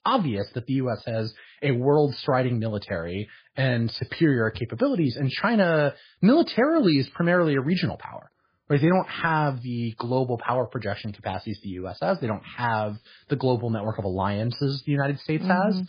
obvious that the U.S. has a world striding military and superior capabilities, and China militarily is primarily a regional power. Right, they don't have the global power projection capacities the US has. They don't have the global network of alliances the United States mm-hmm. has.